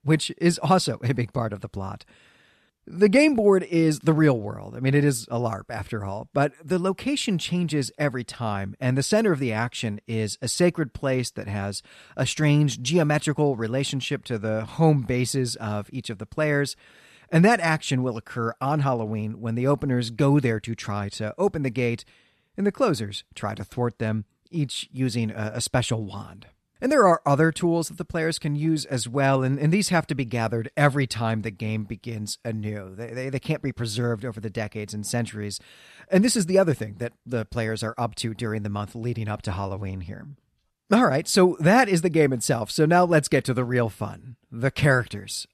which is also a big part of the plot. The game board is the real world. I mean it is a LARP, after all, but the location changes every time, and the center of the action is a sacred place that has a strange geometrical relationship to the home bases of each of the players. And that action will occur on Halloween when the openers go there to try to open the gate and the closers try to thwart them, each using a, a special wand. And there are other tools that the players can use as well, and, and these have to be gathered every time the game begins anew. They, they, they can't be preserved over the decades and centuries. And this is the other thing that the players are up to during the month leading up to Halloween here. All right, so that is the game itself. So now let's get to the real fun the characters